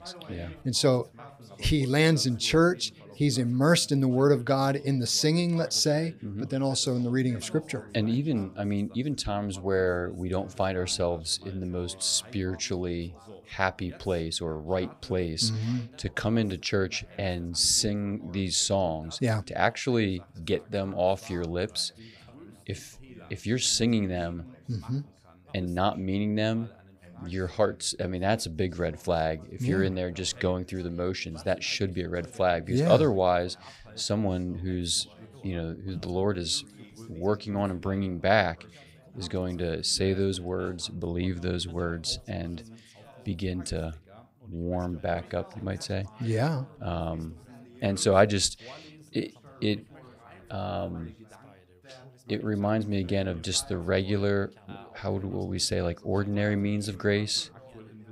Yeah, and so he lands in church he's immersed in the word of god in the singing let's say mm-hmm. but then also in the reading of scripture and even i mean even times where we don't find ourselves in the most spiritually happy place or right place mm-hmm. to come into church and sing these songs yeah. to actually get them off your lips if if you're singing them mm-hmm. and not meaning them your heart's i mean that's a big red flag if yeah. you're in there just going through the motions that should be a red flag because yeah. otherwise someone who's you know who the lord is working on and bringing back is going to say those words believe those words and begin to warm back up you might say yeah um and so i just it it um it reminds me again of just the regular, how would we say, like ordinary means of grace.